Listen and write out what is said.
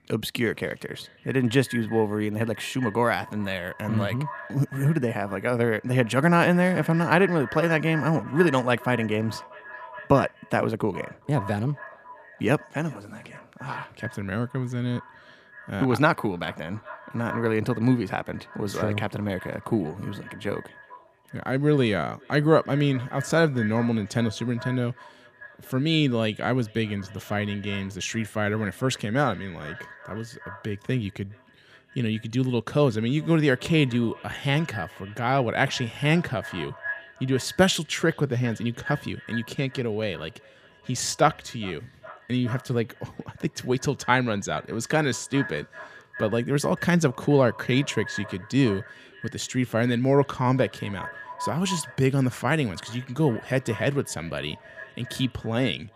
obscure characters. They didn't just use Wolverine. They had like Shumagorath in there. And mm-hmm. like, wh- who did they have? Like, other. Oh, they had Juggernaut in there. If I'm not, I didn't really play that game. I don't, really don't like fighting games, but that was a cool game. Yeah, Venom. Yep, Venom was in that game. Ah, Captain America was in it. It uh, was not cool back then. And Not really until the movies happened. Was uh, like Captain America cool? He was like a joke. I really, uh, I grew up, I mean, outside of the normal Nintendo, Super Nintendo, for me, like, I was big into the fighting games, the Street Fighter. When it first came out, I mean, like, that was a big thing. You could, you know, you could do little codes. I mean, you could go to the arcade, do a handcuff where Guile would actually handcuff you. You do a special trick with the hands and you cuff you and you can't get away. Like, he's stuck to you and you have to, like, to wait till time runs out. It was kind of stupid. But, like, there was all kinds of cool arcade tricks you could do with the Street Fighter. And then Mortal Kombat came out. So I was just big on the fighting ones because you can go head to head with somebody and keep playing,